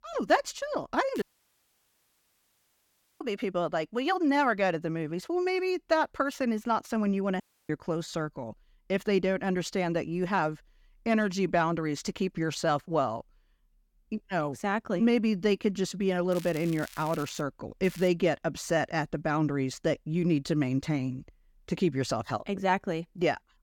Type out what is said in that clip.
Oh, that's chill. I understand will be people like, Well, you'll never go to the movies. Well, maybe that person is not someone you want to your close circle if they don't understand that you have Energy boundaries to keep yourself well. You know, exactly. Maybe they could just be a little bit in your outer circle if they get upset at the boundaries that you need to maintain to keep yourself healthy. Exactly. Yeah,